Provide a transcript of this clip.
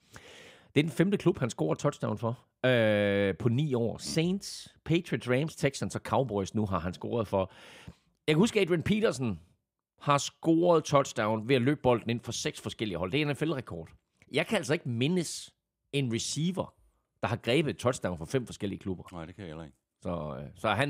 Det er den femte klub, han scorer touchdown for uh, på ni år. Saints, Patriots, Rams, Texans og Cowboys nu har han scoret for. Jeg kan huske, Adrian Peterson har scoret touchdown ved at løbe bolden ind for seks forskellige hold. Det er en NFL-rekord. Jeg kan altså ikke mindes en receiver, der har grebet touchdown for fem forskellige klubber. Nej, det kan jeg heller ikke. Så, så han, han,